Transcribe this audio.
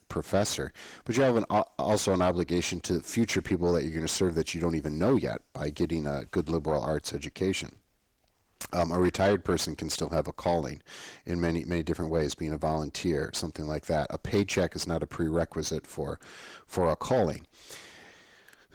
professor, but you have an, uh, also an obligation to future people that you're going to serve that you don't even know yet by getting a good liberal arts education. Um, a retired person can still have a calling in many many different ways, being a volunteer, something like that. A paycheck is not a prerequisite for, for a calling